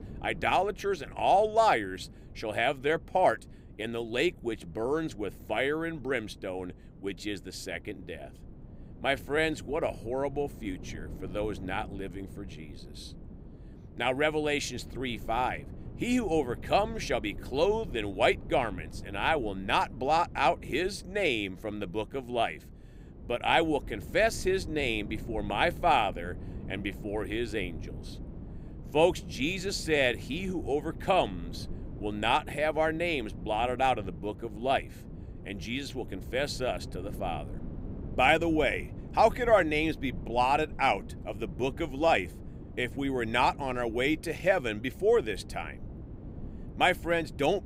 idolaters, and all liars shall have their part in the lake which burns with fire and brimstone, which is the second death. My friends, what a horrible future for those not living for Jesus. Now, Revelations 3 5. He who overcomes shall be clothed in white garments, and I will not blot out his name from the book of life, but I will confess his name before my Father and before his angels. Folks, Jesus said, He who overcomes will not have our names blotted out of the book of life, and Jesus will confess us to the Father. By the way, how could our names be blotted out of the book of life? If we were not on our way to heaven before this time. My friends, don't